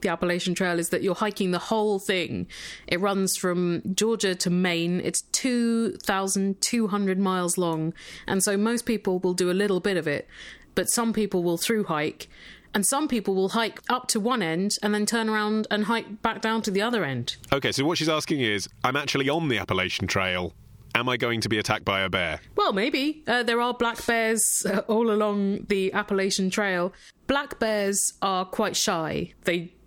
the Appalachian Trail is that you're hiking the whole thing. It runs from Georgia to Maine, it's 2,200 miles long. And so, most people will do a little bit of it, but some people will through hike. And some people will hike up to one end and then turn around and hike back down to the other end. Okay. So, what she's asking is, I'm actually on the Appalachian Trail. Am I going to be attacked by a bear? Well, maybe. Uh, there are black bears uh, all along the Appalachian Trail. Black bears are quite shy. They